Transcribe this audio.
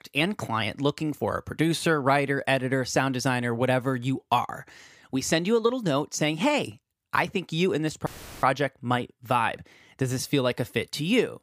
and client looking for a producer, writer, editor, sound designer, whatever you are. We send you a little note saying, Hey, I think you and this project might vibe. Does this feel like a fit to you?